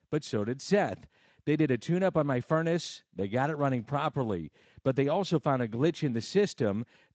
but so did Seth. They did a tune up on my furnace. They got it running properly, but they also found a glitch in the system